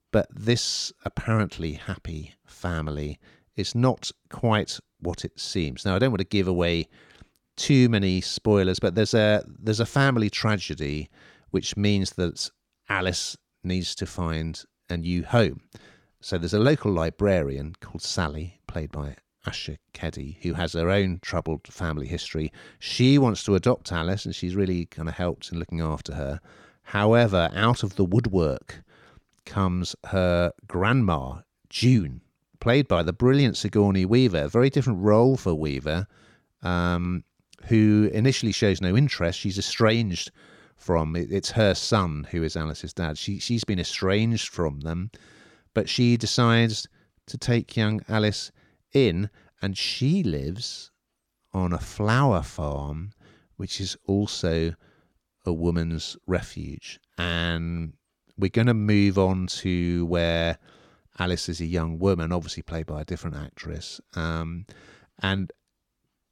but this apparently happy family is not quite what it seems now i don't want to give away too many spoilers but there's a there's a family tragedy which means that Alice needs to find a new home so there's a local librarian called Sally, played by Asher Keddy, who has her own troubled family history. She wants to adopt Alice, and she's really kind of helped in looking after her. However, out of the woodwork comes her grandma June, played by the brilliant Sigourney Weaver. A very different role for Weaver, um, who initially shows no interest. She's estranged from it's her son who is Alice's dad. She, she's been estranged from them. But she decides to take young Alice in, and she lives on a flower farm, which is also a woman's refuge. And we're going to move on to where Alice is a young woman, obviously played by a different actress. Um, and